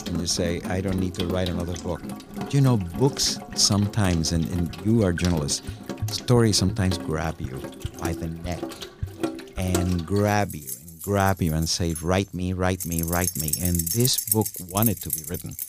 and you say, I don't need to write another book. But, you know, books sometimes, and, and you are journalists, stories sometimes grab you by the neck and grab you and grab you and say, write me, write me, write me. And this book wanted to be written.